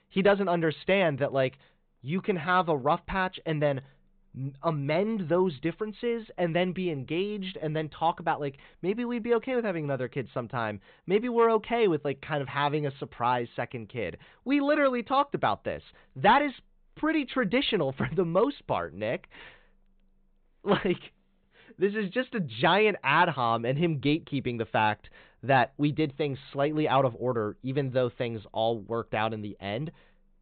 he doesn't understand that, like, you can have a rough patch and then Amend those differences and then be engaged and then talk about like maybe we'd be okay with having another kid sometime. Maybe we're okay with like kind of having a surprise second kid. We literally talked about this. That is pretty traditional for the most part, Nick. Like, this is just a giant ad hom and him gatekeeping the fact that we did things slightly out of order, even though things all worked out in the end.